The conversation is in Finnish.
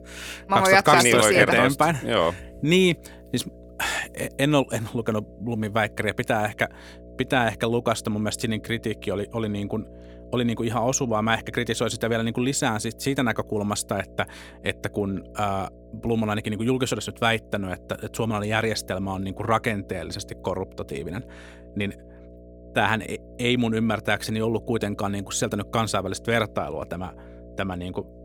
Mä voin 2012 eteenpäin. Niin, en ole, en ole, lukenut Blumin väikkäriä. Pitää ehkä, pitää ehkä lukasta. Mun mielestä sinin kritiikki oli, oli, niin kuin, oli niin kuin ihan osuvaa. Mä ehkä kritisoin sitä vielä niin lisää siitä, siitä näkökulmasta, että, että kun ää, Blum on ainakin niin kuin julkisuudessa nyt väittänyt, että, että suomalainen järjestelmä on niin kuin rakenteellisesti korruptatiivinen, niin tämähän ei, ei mun ymmärtääkseni ollut kuitenkaan niin kuin sieltä nyt kansainvälistä vertailua tämä, tämä niin kuin